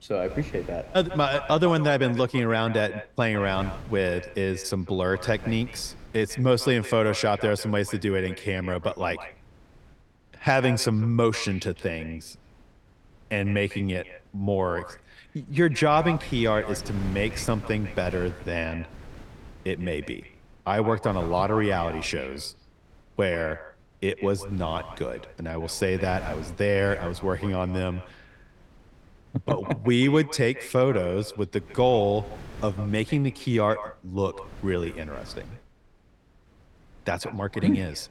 so i appreciate that my other one that i've been looking around at playing around with is some blur techniques it's mostly in photoshop there are some ways to do it in camera but like having some motion to things and making it more ex- your job in key art is to make something better than it may be. I worked on a lot of reality shows where it was not good. And I will say that I was there, I was working on them. But we would take photos with the goal of making the key art look really interesting. That's what marketing mm. is.